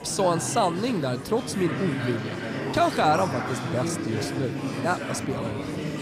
sa en sanning där trots min ovilja. Kanske är han faktiskt bäst just nu. Jävla spelare.